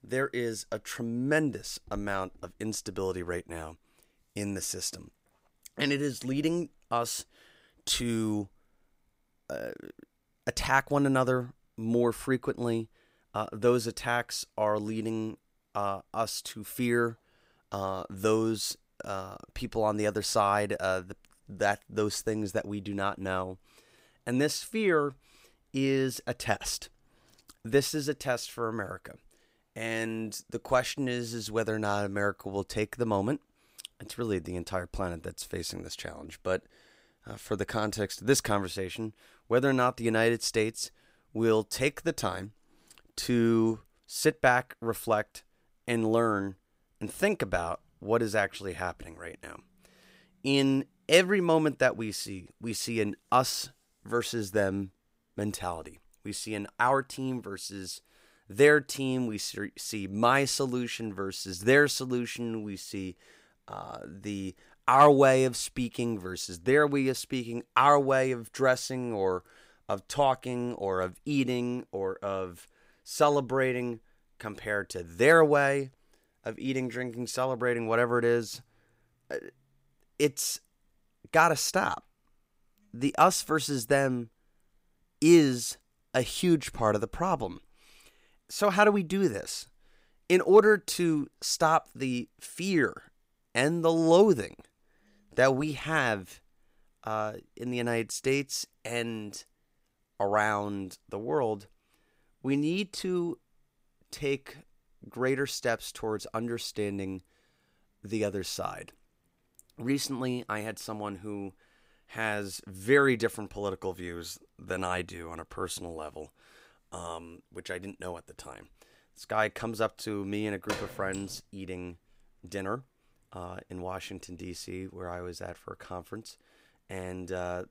there is a tremendous amount of instability right now in the system. And it is leading us to uh, attack one another more frequently. Uh, those attacks are leading uh, us to fear uh, those uh, people on the other side, uh, the, that those things that we do not know. And this fear, is a test this is a test for america and the question is is whether or not america will take the moment it's really the entire planet that's facing this challenge but uh, for the context of this conversation whether or not the united states will take the time to sit back reflect and learn and think about what is actually happening right now in every moment that we see we see an us versus them mentality we see in our team versus their team we see my solution versus their solution we see uh, the our way of speaking versus their way of speaking our way of dressing or of talking or of eating or of celebrating compared to their way of eating drinking celebrating whatever it is it's gotta stop the us versus them is a huge part of the problem. So, how do we do this? In order to stop the fear and the loathing that we have uh, in the United States and around the world, we need to take greater steps towards understanding the other side. Recently, I had someone who has very different political views than I do on a personal level, um, which I didn't know at the time. This guy comes up to me and a group of friends eating dinner uh, in Washington, D.C., where I was at for a conference. And uh,